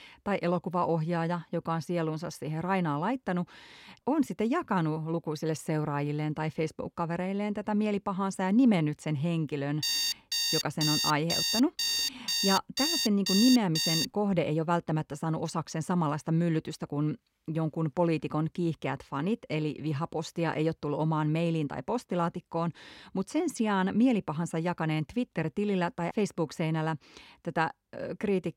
tai elokuvaohjaaja, joka on sielunsa siihen rainaan laittanut, on sitten jakanut lukuisille seuraajilleen tai Facebook-kavereilleen tätä mielipahansa ja nimennyt sen henkilön, joka sen on aiheuttanut. Ja tällaisen niin nimeämisen kohde ei ole välttämättä saanut osakseen samanlaista myllytystä kuin jonkun poliitikon kiihkeät fanit, eli vihapostia ei ole tullut omaan mailiin tai postilaatikkoon, mutta sen sijaan mielipahansa jakaneen Twitter-tilillä tai Facebook-seinällä tätä